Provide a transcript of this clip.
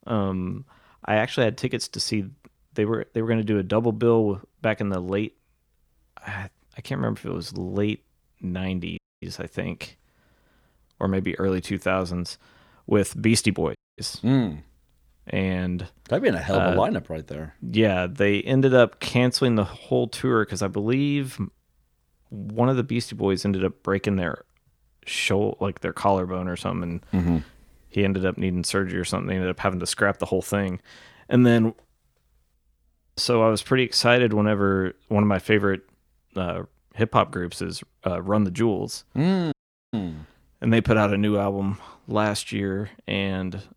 Um. I actually had tickets to see. They were they were going to do a double bill back in the late, I can't remember if it was late '90s, I think, or maybe early 2000s, with Beastie Boys. Mm. And that'd be in a hell of a uh, lineup right there. Yeah, they ended up canceling the whole tour because I believe one of the Beastie Boys ended up breaking their show like their collarbone or something, and mm-hmm. he ended up needing surgery or something. He ended up having to scrap the whole thing. And then, so I was pretty excited whenever one of my favorite uh, hip hop groups is uh, Run the Jewels, mm. and they put out a new album last year and